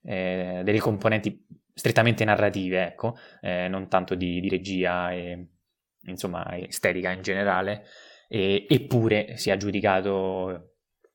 delle componenti strettamente narrative, ecco eh, non tanto di, di regia e insomma estetica in generale. E, eppure si è aggiudicato